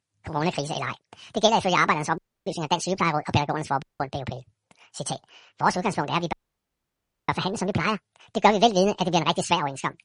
corona, krise eller ej. Det gælder ifølge arbejdernes oplysninger, Dansk Sygeplejeråd og Pædagogernes Forbund, BOP. Citat. Vores udgangspunkt er, at vi bør forhandle som vi plejer, det gør vi velvidende, at det bliver en rigtig svær overenskomst,